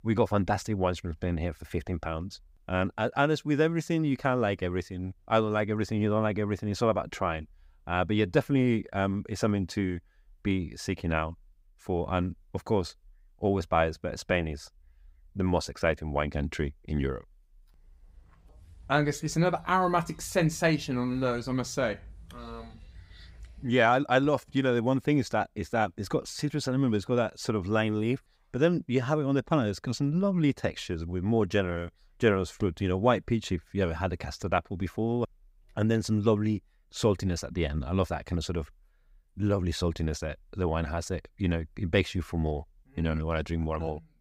we got fantastic wines from Spain here for £15. And, and it's with everything, you can't kind of like everything. I don't like everything. You don't like everything. It's all about trying. Uh, but yeah, definitely um, it's something to be seeking out for. And of course, always buy But Spain is the most exciting wine country in Europe. Angus, it's another aromatic sensation on the nose, I must say. Um. yeah I, I love you know the one thing is thats is that it's got citrus I remember it's got that sort of lime leaf but then you have it on the panel it's got some lovely textures with more gener- generous fruit you know white peach if you ever had a castor apple before and then some lovely saltiness at the end I love that kind of sort of lovely saltiness that the wine has that you know it bakes you for more you know mm-hmm. and what I drink more